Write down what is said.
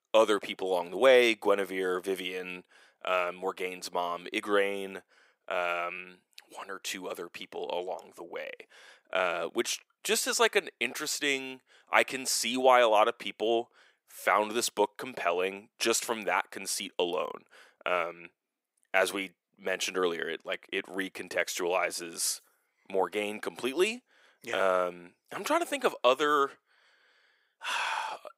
other people along the way, Guinevere, Vivian, um, Morgaine's mom, Igraine, um, one or two other people along the way, uh, which just is like an interesting, I can see why a lot of people found this book compelling just from that conceit alone. Um, as we mentioned earlier, it like it recontextualizes Morgaine completely. Yeah. Um, I'm trying to think of other